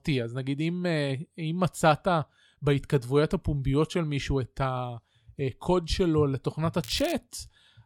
אז נגיד אם, אם מצאת בהתכתבויות הפומביות של מישהו את הקוד שלו לתוכנת הצ'אט,